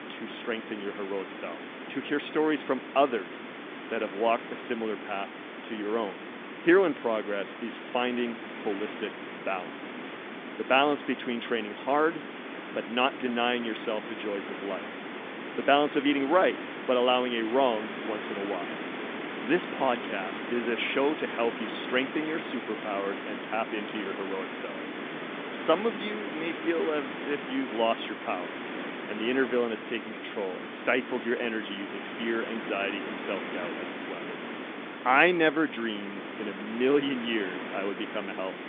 to strengthen your heroic self, to hear stories from others that have walked a similar path to your own. Hero in Progress is finding holistic balance. The balance between training hard, but not denying yourself the joys of life. The balance of eating right, but allowing a wrong once in a while. This podcast is a show to help you strengthen your superpowers and tap into your heroic self. Some of you may feel as if you've lost your power, and the inner villain has taken control and stifled your energy using fear, anxiety, and self doubt as its weapons. I never dreamed in a million years I would become a health